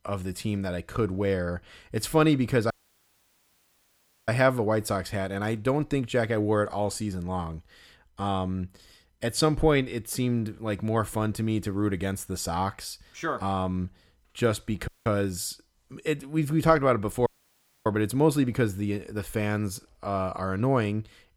of the team that I could wear. It's funny because I have a White Sox hat, and I don't think Jack I wore it all season long. Um, at some point, it seemed like more fun to me to root against the Sox. Sure. Um, just because it we we talked about it before, but it's mostly because the the fans uh, are annoying,